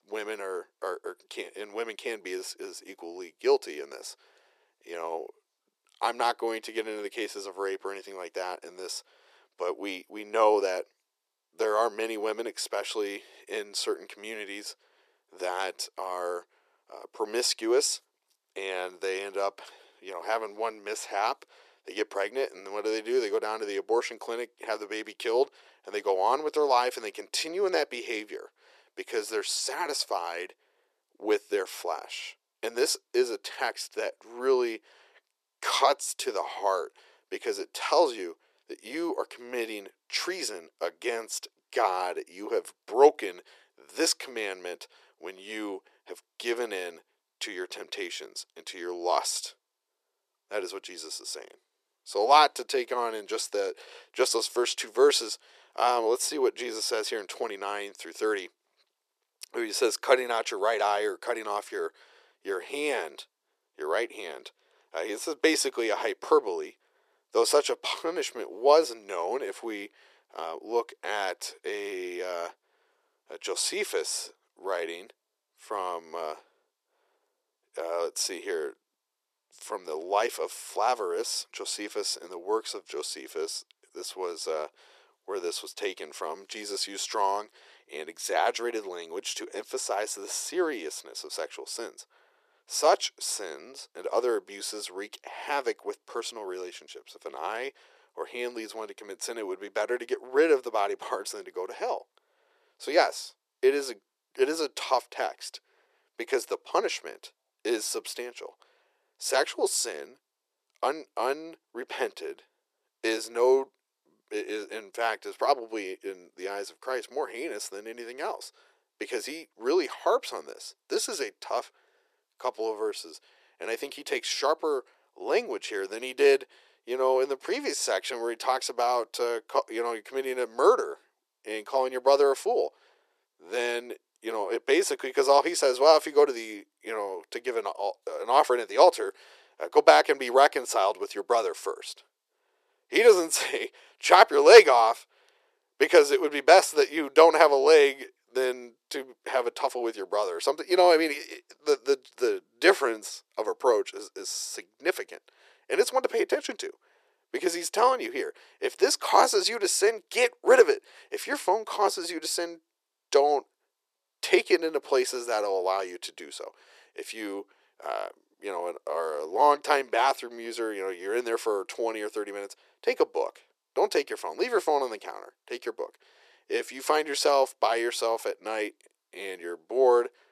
women are are, are can and women can be as is, is equally guilty in this. You know, I'm not going to get into the cases of rape or anything like that in this, but we we know that. There are many women especially in certain communities that are uh, promiscuous and they end up, you know, having one mishap, they get pregnant and then what do they do? They go down to the abortion clinic, have the baby killed and they go on with their life and they continue in that behavior because they're satisfied with their flesh. And this is a text that really cuts to the heart because it tells you that you are committing treason against god you have broken this commandment when you have given in to your temptations and to your lust that is what jesus is saying so a lot to take on in just that just those first two verses um, let's see what jesus says here in 29 through 30 where he says cutting out your right eye or cutting off your your hand your right hand uh, this is basically a hyperbole Though such a punishment was known, if we uh, look at a, uh, a Josephus writing from, uh, uh, let's see here, from the life of Flavorus, Josephus, and the works of Josephus, this was uh, where this was taken from. Jesus used strong and exaggerated language to emphasize the seriousness of sexual sins. Such sins and other abuses wreak havoc with personal relationships. If an eye or hand leads one to commit sin, it would be better to get rid of the body parts than to go to hell. So, yes, it is a it is a tough text because the punishment is substantial. Sexual sin un, unrepented is no is in fact is probably in the eyes of Christ more heinous than anything else because he really harps on this. This is a tough couple of verses. And I think he takes sharper language here than he did, you know, in the previous section where he talks about uh, co- you know, committing a murder and calling your brother a fool. Then, you know, it basically cuz all he says, well, if you go to the, you know, to give an uh, an offering at the altar, uh, go back and be reconciled with your brother first. He doesn't say chop your leg off because it would be best that you don't have a leg than to have a tuffle with your brother or something, you know. I mean, it, the the the difference of approach is, is significant, and it's one to pay attention to, because he's telling you here: if this causes you to sin, get rid of it. If your phone causes you to sin, don't take it into places that'll allow you to do so. If you, uh, you know, are a long time bathroom user, you know, you're in there for twenty or thirty minutes. Take a book. Don't take your phone. Leave your phone on the counter. Take your book if you find yourself by yourself at night and you're bored